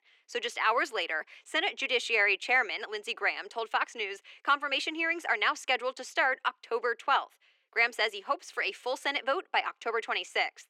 So just hours later, Senate Judiciary Chairman Lindsey Graham told Fox News confirmation hearings are now scheduled to start October 12th. Graham says he hopes for a full Senate vote by October 26th.